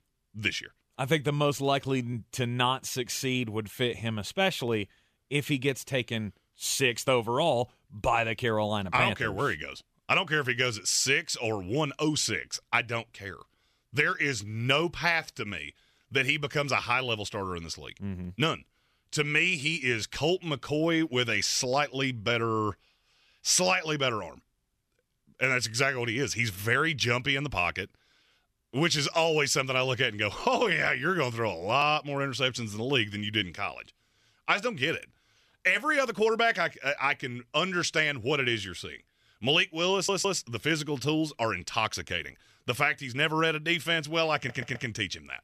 this year. I think the most likely to not succeed would fit him, especially if he gets taken sixth overall by the Carolina Panthers. I don't care where he goes. I don't care if he goes at six or 106. I don't care. There is no path to me that he becomes a high level starter in this league. Mm-hmm. None. To me, he is Colt McCoy with a slightly better, slightly better arm, and that's exactly what he is. He's very jumpy in the pocket, which is always something I look at and go, "Oh yeah, you're going to throw a lot more interceptions in the league than you did in college." I just don't get it. Every other quarterback, I I can understand what it is you're seeing. Malik Willis, the physical tools are intoxicating. The fact he's never read a defense, well, I can teach him